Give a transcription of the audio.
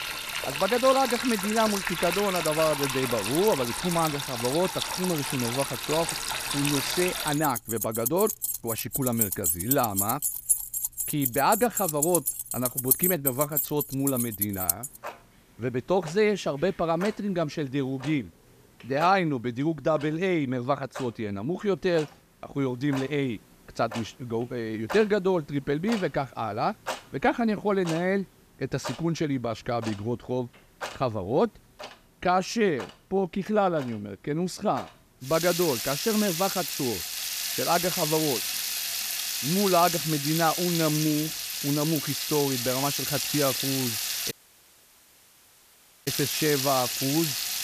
אז בגדול אג"ח מדינה מול פיקדון הדבר הזה די ברור, אבל בתחום אג"ח חברות, התחום הזה של מרווח הצורות הוא נושא ענק, ובגדול הוא השיקול המרכזי. למה? כי באג"ח חברות אנחנו בודקים את מרווח הצורות מול המדינה. ובתוך זה יש הרבה פרמטרים גם של דירוגים. דהיינו, בדירוג AA מרווח הצורות יהיה נמוך יותר, אנחנו יורדים ל-A קצת מש... יותר גדול, טריפל B וכך הלאה, וכך אני יכול לנהל את הסיכון שלי בהשקעה בעקבות חוב חברות. כאשר, פה ככלל אני אומר, כנוסחה, בגדול, כאשר מרווח הצורות של אג"ח חברות מול אג"ח מדינה הוא נמוך, הוא נמוך היסטורית ברמה של חצי אחוז,